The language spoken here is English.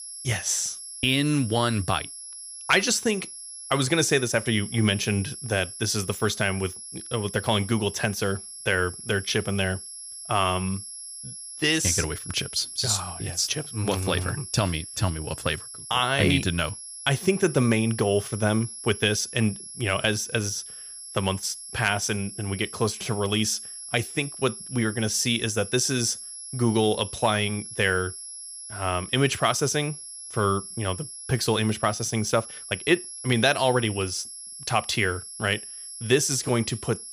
Yes. In one bite. I just think. I was gonna say this after you, you mentioned that this is the first time with uh, what they're calling Google Tensor their their chip in there. Um, this can't get away from chips. It's just, oh yes, yeah, chips. What mm-hmm. flavor? Tell me, tell me what flavor. I, I need to know. I think that the main goal for them with this, and you know, as as the months pass and and we get closer to release, I think what we are gonna see is that this is Google applying their um, image processing for you know the. Pixel image processing stuff, like it. I mean, that already was top tier, right? This is going to put